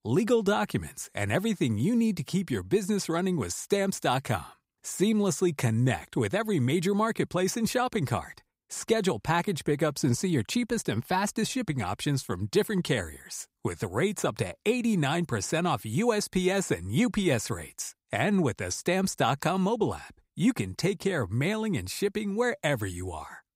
legal documents, and everything you need to keep your business running with Stamps.com seamlessly connect with every major marketplace and shopping cart. Schedule package pickups and see your cheapest and fastest shipping options from different carriers. With rates up to 89% off USPS and UPS rates. And with the Stamps.com mobile app, you can take care of mailing and shipping wherever you are.